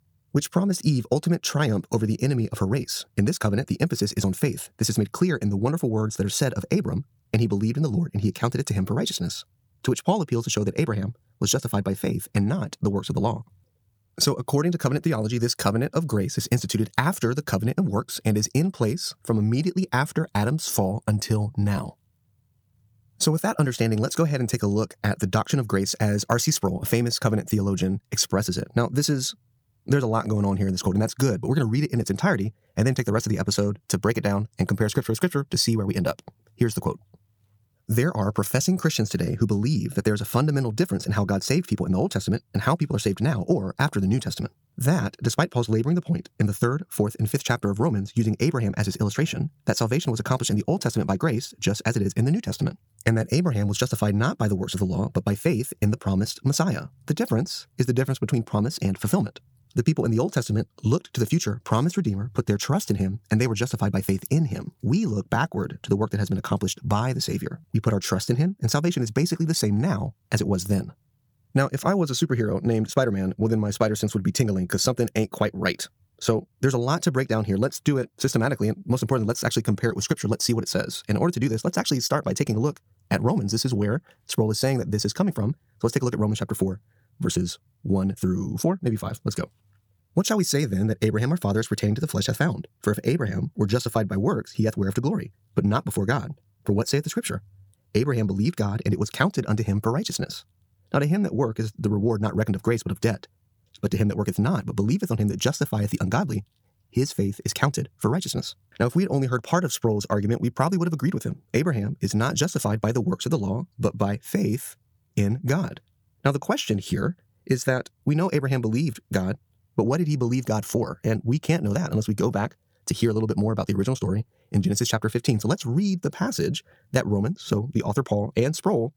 which promised Eve ultimate triumph over the enemy of her race. In this covenant, the emphasis is on faith. This is made clear in the wonderful words that are said of Abram, and he believed in the Lord and he accounted it to him for righteousness. To which Paul appeals to show that Abraham was justified by faith and not the works of the law. So, according to covenant theology, this covenant of grace is instituted after the covenant of works and is in place from immediately after Adam's fall until now. So, with that understanding, let's go ahead and take a look at the doctrine of grace as R.C. Sproul, a famous covenant theologian, expresses it. Now, this is, there's a lot going on here in this quote, and that's good, but we're going to read it in its entirety. And then take the rest of the episode to break it down and compare scripture to scripture to see where we end up. Here's the quote There are professing Christians today who believe that there is a fundamental difference in how God saved people in the Old Testament and how people are saved now or after the New Testament. That, despite Paul's laboring the point in the third, fourth, and fifth chapter of Romans using Abraham as his illustration, that salvation was accomplished in the Old Testament by grace, just as it is in the New Testament, and that Abraham was justified not by the works of the law, but by faith in the promised Messiah. The difference is the difference between promise and fulfillment. The people in the Old Testament looked to the future promised Redeemer, put their trust in him, and they were justified by faith in him. We look backward to the work that has been accomplished by the Savior. We put our trust in Him, and salvation is basically the same now as it was then. Now, if I was a superhero named Spider Man, well, then my spider sense would be tingling because something ain't quite right. So there's a lot to break down here. Let's do it systematically, and most importantly, let's actually compare it with Scripture. Let's see what it says. And in order to do this, let's actually start by taking a look at Romans. This is where Scroll is saying that this is coming from. So let's take a look at Romans chapter 4, verses 1 through 4, maybe 5. Let's go. What shall we say then that Abraham, our father, as pertaining to the flesh, hath found? For if Abraham were justified by works, he hath whereof to glory, but not before God. For what saith the scripture? Abraham believed God, and it was counted unto him for righteousness. Now to him that work is the reward not reckoned of grace, but of debt. But to him that worketh not, but believeth on him that justifieth the ungodly, his faith is counted for righteousness. Now, if we had only heard part of Sproul's argument, we probably would have agreed with him. Abraham is not justified by the works of the law, but by faith in God. Now, the question here is that we know Abraham believed God, but what did he believe God for? And we can't know that unless we go back. To hear a little bit more about the original story in Genesis chapter 15. So let's read the passage that Romans, so the author Paul and Sproul